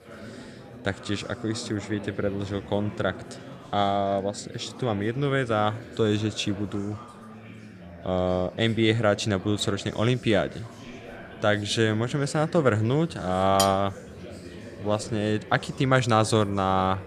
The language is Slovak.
taktiež, ako iste už viete, predlžil kontrakt. A vlastne ešte tu mám jednu vec a to je, že či budú NBA hráči na budúcoročnej Olympiáde. Takže môžeme sa na to vrhnúť a vlastne aký ty máš názor na